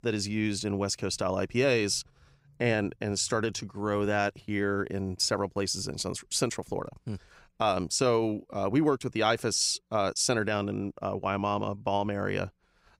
that is used in West Coast style IPAs. And and started to grow that here in several places in Central Florida. Hmm. Um, so uh, we worked with the IFAS uh, center down in uh, Waimama, Balm area.